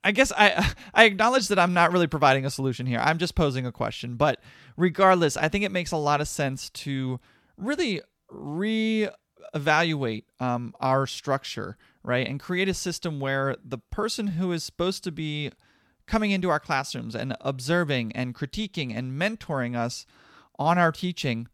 I guess I I acknowledge that I'm not really providing a solution here. I'm just posing a question. But regardless, I think it makes a lot of sense to really reevaluate um, our structure. Right, and create a system where the person who is supposed to be coming into our classrooms and observing and critiquing and mentoring us on our